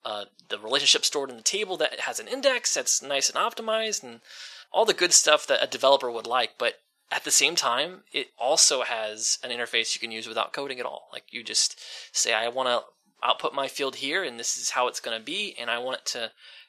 the relationship stored in the table that has an index that's nice and optimized, and all the good stuff that a developer would like, but at the same time it also has an interface you can use without coding at all like you just say i want to output my field here and this is how it's going to be and i want it to